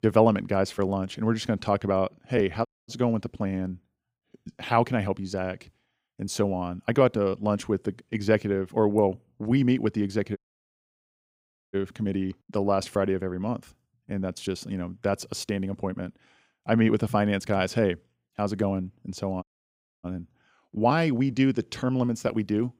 development guys for lunch, and we're just going to talk about, hey, how's it going with the plan? How can I help you, Zach? And so on. I go out to lunch with the executive, or well, we meet with the executive committee the last Friday of every month. And that's just, you know, that's a standing appointment. I meet with the finance guys, hey, how's it going? And so on. And why we do the term limits that we do,